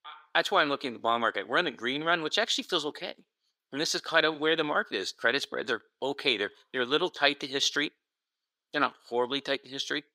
that's why i'm looking at the bond market we're in the green run which actually feels okay and this is kind of where the market is credit spreads are okay they're they're a little tight to history they're not horribly tight to history